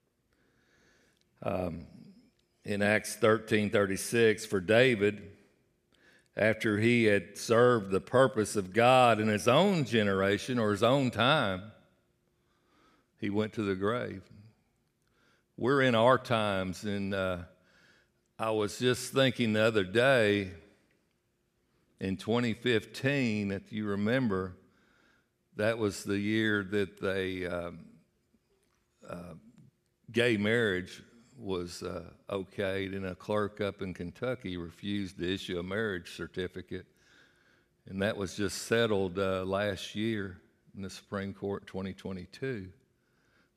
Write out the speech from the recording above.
Um. In Acts 13, 36, for David, after he had served the purpose of God in his own generation or his own time, he went to the grave. We're in our times, and uh, I was just thinking the other day in 2015, if you remember, that was the year that they um, uh, gay marriage. Was uh, okayed, and a clerk up in Kentucky refused to issue a marriage certificate, and that was just settled uh, last year in the Supreme Court, 2022.